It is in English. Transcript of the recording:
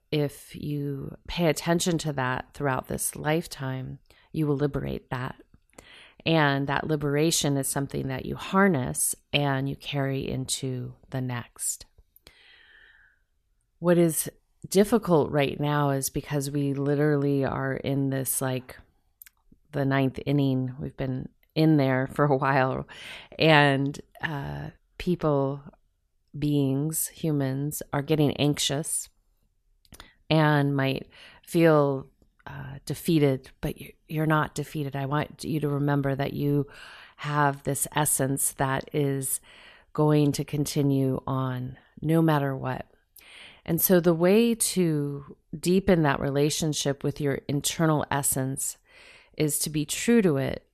if you pay attention to that throughout this lifetime you will liberate that and that liberation is something that you harness and you carry into the next what is Difficult right now is because we literally are in this, like the ninth inning. We've been in there for a while, and uh, people, beings, humans are getting anxious and might feel uh, defeated, but you're not defeated. I want you to remember that you have this essence that is going to continue on no matter what. And so, the way to deepen that relationship with your internal essence is to be true to it.